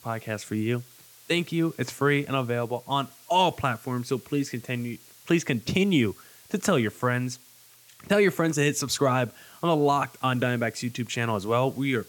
podcast for you. Thank you. It's free and available on all platforms. So please continue, please continue to tell your friends, tell your friends to hit subscribe on the Locked On Dimebacks YouTube channel as well. We are